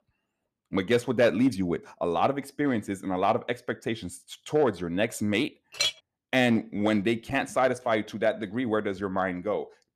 But guess what that leaves you with? A lot of experiences and a lot of expectations t- towards your next mate. And when they can't satisfy you to that degree, where does your mind go?